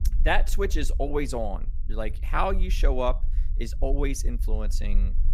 that switch is always on. Like how you show up is always influencing